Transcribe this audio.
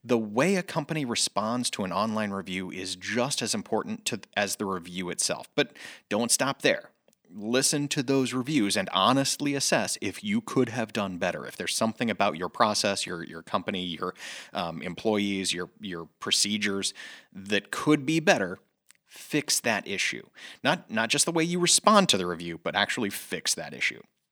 The way a company responds to an online review is just as important to, as the review itself. But don't stop there. Listen to those reviews and honestly assess if you could have done better. If there's something about your process, your, your company, your um, employees, your, your procedures that could be better, fix that issue. Not, not just the way you respond to the review, but actually fix that issue.